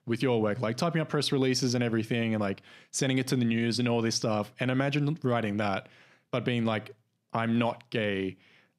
with your work like typing up press releases and everything and like sending it to the news and all this stuff and imagine writing that but being like i'm not gay